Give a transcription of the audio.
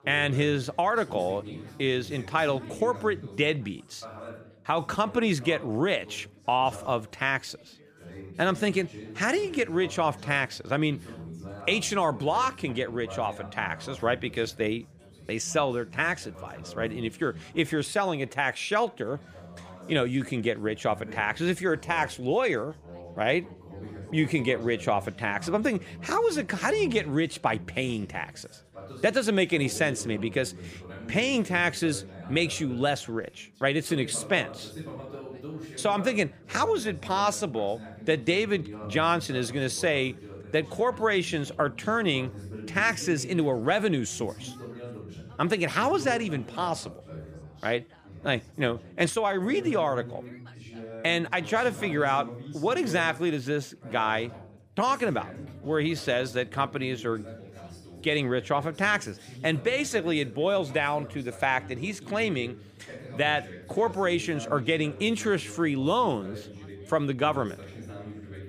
And his article is entitled Corporate Deadbeats. How companies get rich off of taxes, and I'm thinking, how do you get rich off taxes? I mean, H and R Block can get rich off of taxes, right? Because they they sell their tax advice, right? And if you're if you're selling a tax shelter, you know you can get rich off of taxes. If you're a tax lawyer, right, you can get rich off of taxes. I'm thinking, how is it? How do you get rich by paying taxes? That doesn't make any sense to me because paying taxes. Makes you less rich, right? It's an expense. So I'm thinking, how is it possible that David Johnson is going to say that corporations are turning taxes into a revenue source? I'm thinking, how is that even possible, right? Like, you know. And so I read the article, and I try to figure out what exactly does this guy talking about, where he says that companies are. Getting rich off of taxes. And basically, it boils down to the fact that he's claiming that corporations are getting interest free loans from the government.